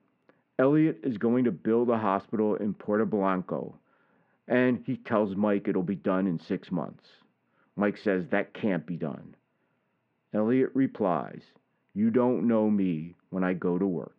Elliot is going to build a hospital in Puerto Blanco, and he tells Mike it'll be done in six months. Mike says, That can't be done. Elliot replies, You don't know me when I go to